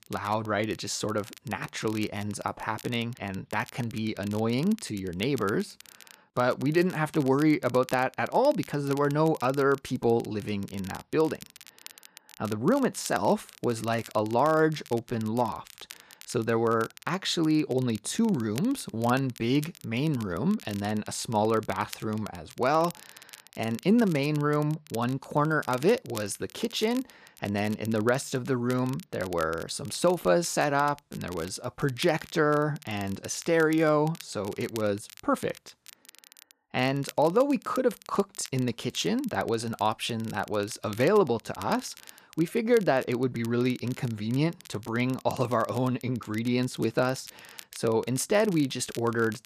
loud, right? It just sort of naturally ends up happening, and that can be annoying to your neighbors. But we didn't have to worry about that at all because there were no other people living in that building. Now, the room itself was like a large open loft. So, there were actually only two rooms one big main room and then a smaller bathroom as well. And in the main room, one corner of it was the kitchen. And then in the rest of the room, there were some sofas set up and there was a projector and a stereo. So, it was perfect. And although we could have cooked in the kitchen, that was an option that was available to us. We figured that it would be really inconvenient to bring all of our own ingredients with us. So instead, we just ordered